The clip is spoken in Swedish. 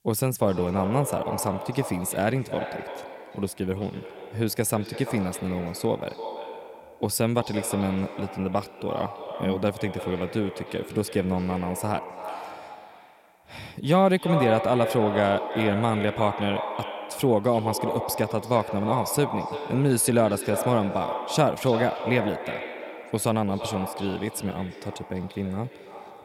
Och sen svarar då en annan så här Om samtycke finns är det inte våldtäkt. Och då skriver hon Hur ska samtycke finnas när någon sover? Och sen var det liksom en liten debatt då. då och, och därför tänkte jag fråga vad du tycker för då skrev någon annan så här. Jag rekommenderar att alla frågar er manliga partner att fråga om han skulle uppskatta att vakna av en avsugning. En mysig lördagskvällsmorgon bara kör, fråga, lev lite. Och så har en annan person skrivit som jag antar typ är en kvinna.